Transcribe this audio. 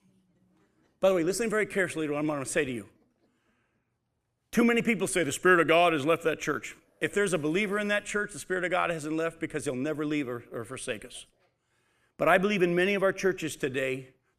By the way, listen very carefully to what I'm gonna to say to you. Too many people say the Spirit of God has left that church. If there's a believer in that church, the Spirit of God hasn't left because he'll never leave or forsake us. But I believe in many of our churches today